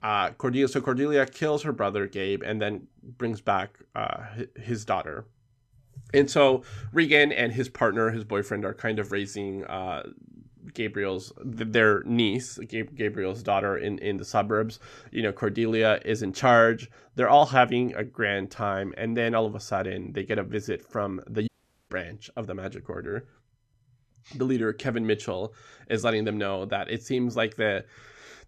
uh, cordelia so cordelia kills her brother gabe and then brings back uh, his daughter and so regan and his partner his boyfriend are kind of raising uh, gabriel's their niece gabriel's daughter in, in the suburbs you know cordelia is in charge they're all having a grand time and then all of a sudden they get a visit from the branch of the magic order the leader Kevin Mitchell is letting them know that it seems like the